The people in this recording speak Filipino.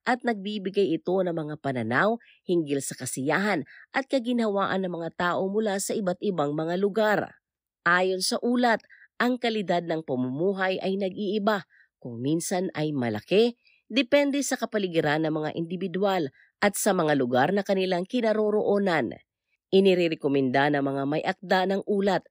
at nagbibigay ito ng mga pananaw hinggil sa kasiyahan at kaginawaan ng mga tao mula sa iba't ibang mga lugar. Ayon sa ulat, ang kalidad ng pamumuhay ay nag-iiba kung minsan ay malaki, depende sa kapaligiran ng mga individual at sa mga lugar na kanilang kinaroroonan. Inirerekomenda ng mga may akda ng ulat